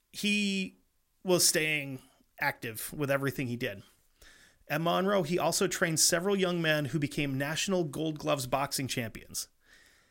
he was staying active with everything he did. At Monroe, he also trained several young men who became national gold gloves boxing champions.